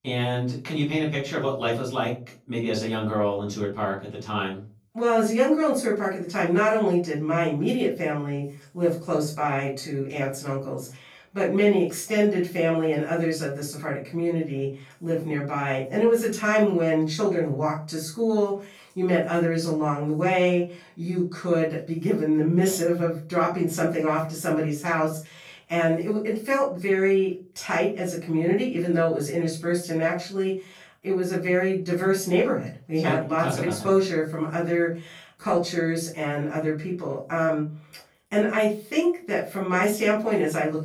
And can you paint a picture of what life was like maybe as a young girl in Seward Park at the time? Well, as a young girl in Sewer Park at the time, not only did my immediate family live close by to aunts and uncles, but many extended family and others of the Sephardic community lived nearby. And it was a time when children walked to school, you met others along the way, you could be given the missive of dropping something off to somebody's house. And it, it felt very tight as a community, even though it was interspersed and in actually. It was a very diverse neighborhood. We so had lots of exposure that. from other cultures and other people. Um, and I think that from my standpoint, as I look